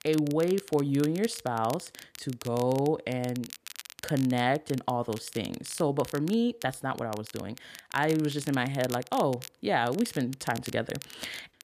a way for you and your spouse to go and connect and all those things. So, but for me, that's not what I was doing. I was just in my head, like, oh, yeah, we spend time together.